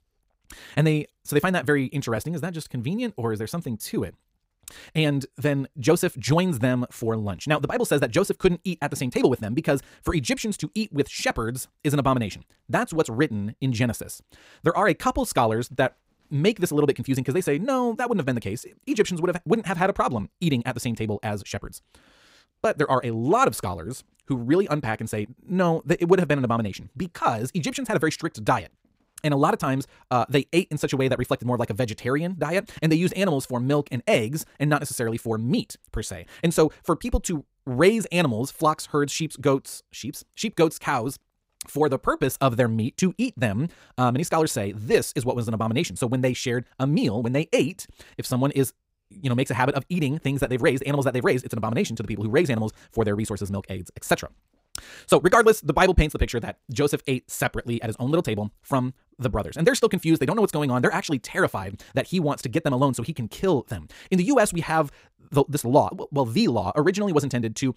and they, so they find that very interesting. is that just convenient, or is there something to it? and then Joseph joins them for lunch. Now, the Bible says that Joseph couldn't eat at the same table with them because for Egyptians to eat with shepherds is an abomination. That's what's written in Genesis. There are a couple scholars that make this a little bit confusing because they say, "No, that wouldn't have been the case. Egyptians would have wouldn't have had a problem eating at the same table as shepherds." But there are a lot of scholars who really unpack and say no, that it would have been an abomination because Egyptians had a very strict diet, and a lot of times uh, they ate in such a way that reflected more of like a vegetarian diet, and they used animals for milk and eggs and not necessarily for meat per se. And so, for people to raise animals, flocks, herds, sheep, goats. Sheeps, sheep, goats, cows, for the purpose of their meat to eat them. Uh, Many scholars say this is what was an abomination. So when they shared a meal, when they ate, if someone is, you know, makes a habit of eating things that they've raised, animals that they've raised, it's an abomination to the people who raise animals for their resources, milk, aids, etc. So regardless, the Bible paints the picture that. Joseph ate separately at his own little table from the brothers. And they're still confused. They don't know what's going on. They're actually terrified that he wants to get them alone so he can kill them. In the U.S., we have the, this law. Well, the law originally was intended to